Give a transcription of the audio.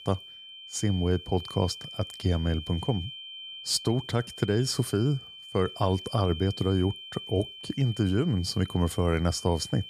simwaypodcast.gmail.com. Stort tack till dig Sofie för allt arbete du har gjort och intervjun som vi kommer att få i nästa